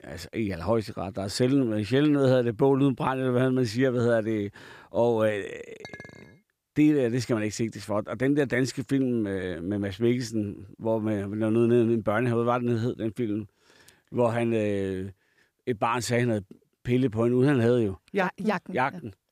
altså, i allerhøjeste grad. Der er sjældent, sjældent hvad hedder det, bål uden brænd, eller hvad man siger, hvad hedder det. Og øh, det, det, skal man ikke se det for. Og den der danske film med, med Mads Mikkelsen, hvor man var nede i en børnehave, var den hed, den film, hvor han, øh, et barn sagde, at han havde pillet på en uden han havde jo. Ja, jakken. jagten. Ja.